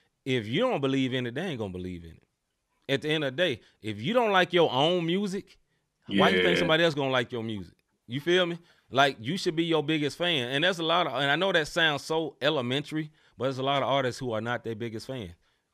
if you don't believe in it they ain't gonna believe in it at the end of the day if you don't like your own music yeah. why do you think somebody else gonna like your music you feel me like you should be your biggest fan. And that's a lot of, and I know that sounds so elementary, but there's a lot of artists who are not their biggest fan.